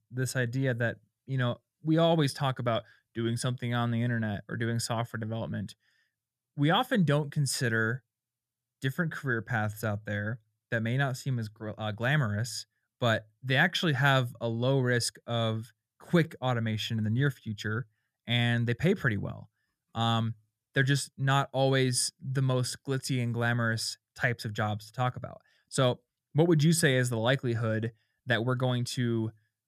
this idea that you know we always talk about doing something on the internet or doing software development we often don't consider different career paths out there that may not seem as uh, glamorous but they actually have a low risk of quick automation in the near future and they pay pretty well um, they're just not always the most glitzy and glamorous types of jobs to talk about. So, what would you say is the likelihood that we're going to